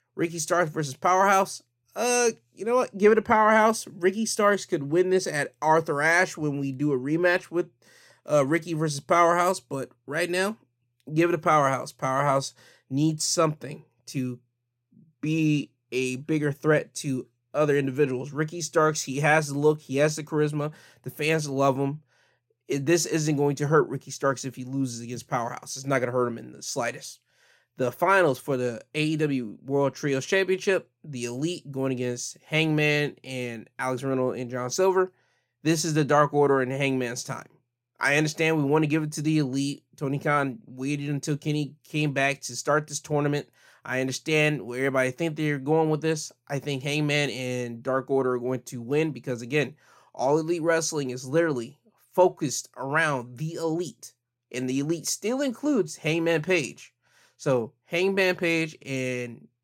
ricky starks versus powerhouse uh you know what give it a powerhouse ricky starks could win this at arthur Ashe when we do a rematch with uh ricky versus powerhouse but right now give it a powerhouse powerhouse needs something to be a bigger threat to other individuals ricky starks he has the look he has the charisma the fans love him this isn't going to hurt Ricky Starks if he loses against Powerhouse. It's not going to hurt him in the slightest. The finals for the AEW World Trios Championship: The Elite going against Hangman and Alex Reynolds and John Silver. This is the Dark Order and Hangman's time. I understand we want to give it to the Elite. Tony Khan waited until Kenny came back to start this tournament. I understand where everybody think they're going with this. I think Hangman and Dark Order are going to win because again, all Elite wrestling is literally focused around the elite and the elite still includes hangman page so hangman page and